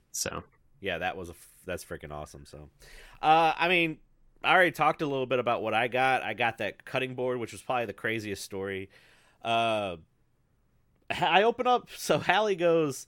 so yeah that was a f- that's freaking awesome so uh, i mean i already talked a little bit about what i got i got that cutting board which was probably the craziest story uh, i open up so hallie goes